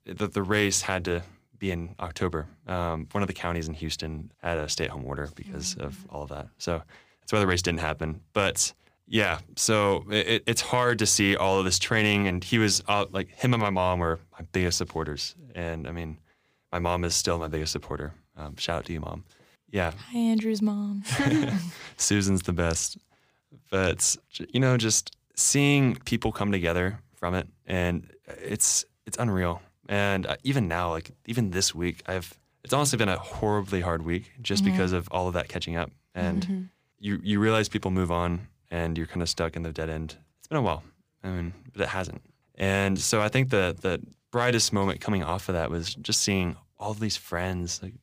uh, that the race had to be in October. Um, One of the counties in Houston had a stay-at-home order because mm-hmm. of all of that, so that's so why the race didn't happen but yeah so it, it, it's hard to see all of this training and he was all, like him and my mom were my biggest supporters and i mean my mom is still my biggest supporter um, shout out to you mom yeah hi andrew's mom susan's the best but you know just seeing people come together from it and it's it's unreal and uh, even now like even this week i've it's honestly been a horribly hard week just mm-hmm. because of all of that catching up and mm-hmm. You, you realize people move on and you're kind of stuck in the dead end. It's been a while I mean but it hasn't. And so I think the the brightest moment coming off of that was just seeing all of these friends